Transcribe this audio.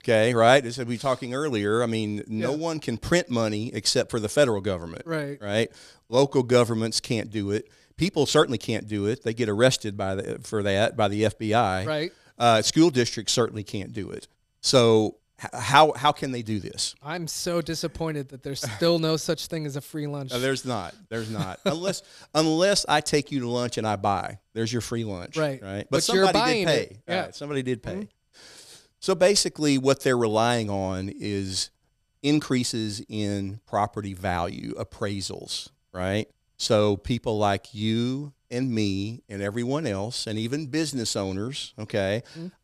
Okay. Right. As we were talking earlier, I mean, no yeah. one can print money except for the federal government. Right. Right. Local governments can't do it. People certainly can't do it. They get arrested by the, for that by the FBI. Right. Uh, school districts certainly can't do it. So, h- how how can they do this? I'm so disappointed that there's still no such thing as a free lunch. no, there's not. There's not. unless unless I take you to lunch and I buy. There's your free lunch. Right. Right. But, but somebody, you're buying did yeah. right, somebody did pay. Yeah. Somebody did pay. So basically, what they're relying on is increases in property value, appraisals, right? So people like you and me and everyone else, and even business owners, okay? Mm-hmm.